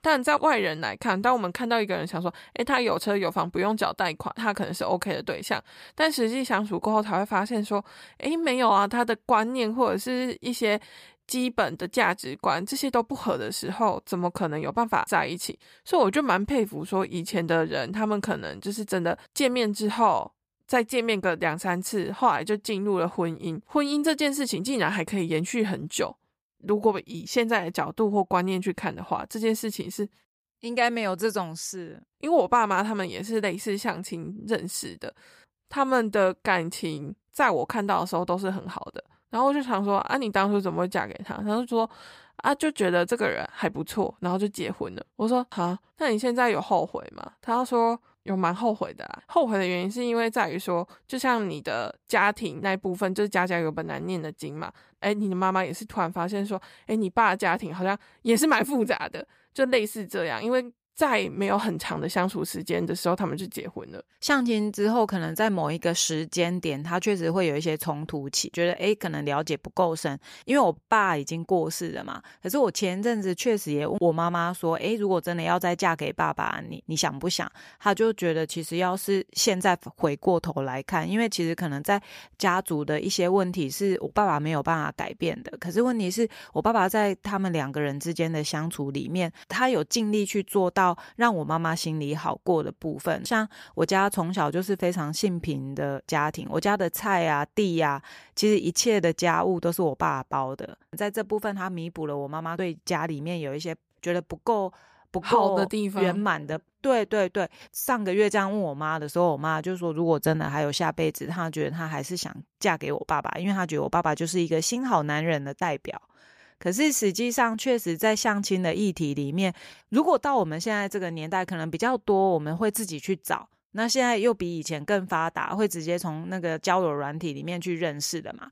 但在外人来看，当我们看到一个人想说，诶他有车有房，不用缴贷款，他可能是 OK 的对象。但实际相处过后，才会发现说，诶没有啊，他的观念或者是一些。基本的价值观这些都不合的时候，怎么可能有办法在一起？所以我就蛮佩服说以前的人，他们可能就是真的见面之后，再见面个两三次，后来就进入了婚姻。婚姻这件事情竟然还可以延续很久。如果以现在的角度或观念去看的话，这件事情是应该没有这种事。因为我爸妈他们也是类似相亲认识的，他们的感情在我看到的时候都是很好的。然后我就常说啊，你当初怎么会嫁给他？他就说啊，就觉得这个人还不错，然后就结婚了。我说啊，那你现在有后悔吗？他说有蛮后悔的、啊，后悔的原因是因为在于说，就像你的家庭那一部分，就是家家有本难念的经嘛。诶、哎、你的妈妈也是突然发现说，诶、哎、你爸的家庭好像也是蛮复杂的，就类似这样，因为。在没有很长的相处时间的时候，他们就结婚了。相亲之后，可能在某一个时间点，他确实会有一些冲突起，觉得哎、欸，可能了解不够深。因为我爸已经过世了嘛。可是我前阵子确实也問我妈妈说，哎、欸，如果真的要再嫁给爸爸，你你想不想？他就觉得其实要是现在回过头来看，因为其实可能在家族的一些问题是我爸爸没有办法改变的。可是问题是，我爸爸在他们两个人之间的相处里面，他有尽力去做到。要让我妈妈心里好过的部分，像我家从小就是非常幸平的家庭，我家的菜啊、地啊，其实一切的家务都是我爸爸包的。在这部分，他弥补了我妈妈对家里面有一些觉得不够、不够圆满的。对对对，上个月这样问我妈的时候，我妈就说，如果真的还有下辈子，她觉得她还是想嫁给我爸爸，因为她觉得我爸爸就是一个心好男人的代表。可是实际上，确实在相亲的议题里面，如果到我们现在这个年代，可能比较多，我们会自己去找。那现在又比以前更发达，会直接从那个交友软体里面去认识的嘛